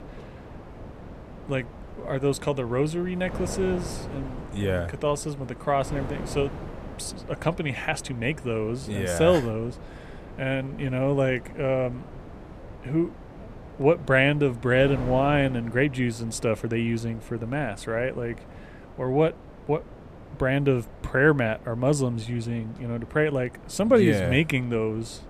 like are those called the rosary necklaces and yeah. Catholicism with the cross and everything? So, a company has to make those and yeah. sell those. And you know, like um, who, what brand of bread and wine and grape juice and stuff are they using for the mass? Right, like or what? What brand of prayer mat are Muslims using? You know, to pray. Like somebody is yeah. making those